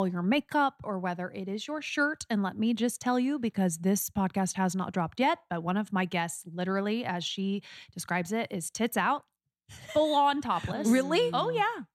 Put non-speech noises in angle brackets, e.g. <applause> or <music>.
your makeup or whether it is your shirt. And let me just tell you, because this podcast has not dropped yet, but one of my guests, literally, as she describes it, is tits out, <laughs> full on topless. <laughs> really? Ooh. Oh, yeah. Wow.